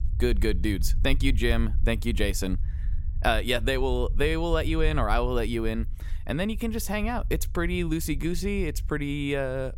good good dudes thank you Jim thank you Jason uh yeah, they will they will let you in or I will let you in, and then you can just hang out. It's pretty loosey goosey, it's pretty